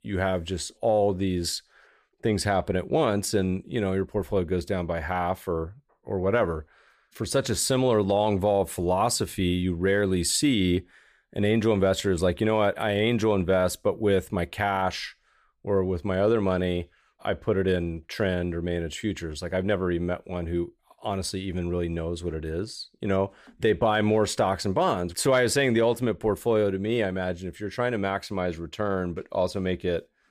you have just all these things happen at once and you know your portfolio goes down by half or or whatever for such a similar long-vol philosophy you rarely see an angel investor is like, you know what? I angel invest, but with my cash or with my other money, I put it in trend or managed futures. Like I've never even met one who honestly even really knows what it is. You know, they buy more stocks and bonds. So I was saying the ultimate portfolio to me, I imagine if you're trying to maximize return, but also make it